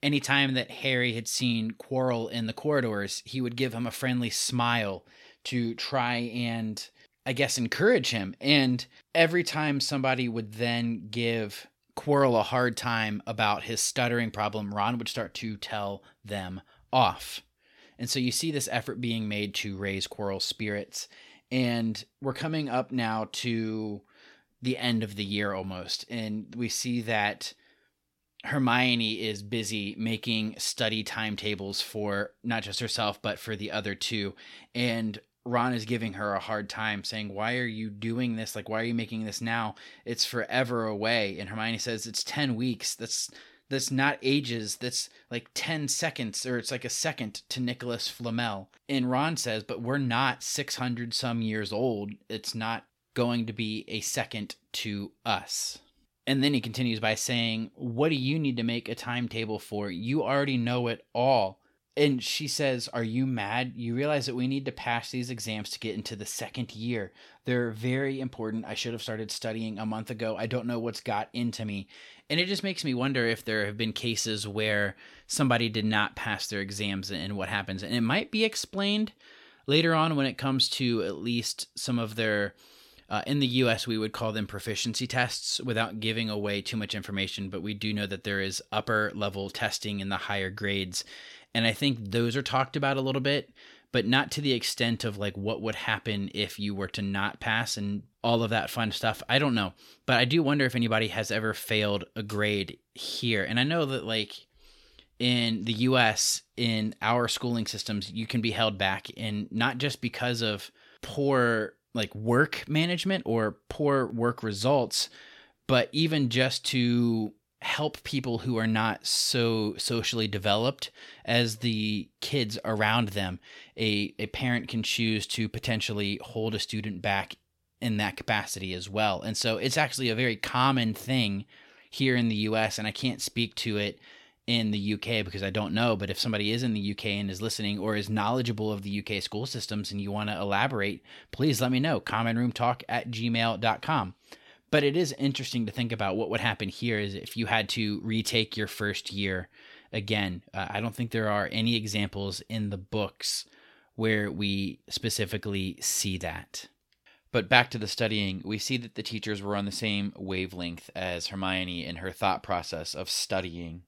Anytime that Harry had seen Quarrel in the corridors, he would give him a friendly smile to try and, I guess, encourage him. And every time somebody would then give Quarrel a hard time about his stuttering problem, Ron would start to tell them off. And so you see this effort being made to raise quarrel spirits. And we're coming up now to the end of the year almost. And we see that Hermione is busy making study timetables for not just herself, but for the other two. And Ron is giving her a hard time saying, Why are you doing this? Like, why are you making this now? It's forever away. And Hermione says, It's 10 weeks. That's. That's not ages, that's like 10 seconds, or it's like a second to Nicholas Flamel. And Ron says, But we're not 600 some years old. It's not going to be a second to us. And then he continues by saying, What do you need to make a timetable for? You already know it all. And she says, Are you mad? You realize that we need to pass these exams to get into the second year. They're very important. I should have started studying a month ago. I don't know what's got into me. And it just makes me wonder if there have been cases where somebody did not pass their exams and what happens. And it might be explained later on when it comes to at least some of their, uh, in the US, we would call them proficiency tests without giving away too much information. But we do know that there is upper level testing in the higher grades. And I think those are talked about a little bit but not to the extent of like what would happen if you were to not pass and all of that fun stuff i don't know but i do wonder if anybody has ever failed a grade here and i know that like in the u.s in our schooling systems you can be held back And not just because of poor like work management or poor work results but even just to help people who are not so socially developed as the kids around them a, a parent can choose to potentially hold a student back in that capacity as well. And so it's actually a very common thing here in the US. And I can't speak to it in the UK because I don't know. But if somebody is in the UK and is listening or is knowledgeable of the UK school systems and you want to elaborate, please let me know. Talk at gmail.com. But it is interesting to think about what would happen here is if you had to retake your first year again. Uh, I don't think there are any examples in the books. Where we specifically see that. But back to the studying, we see that the teachers were on the same wavelength as Hermione in her thought process of studying.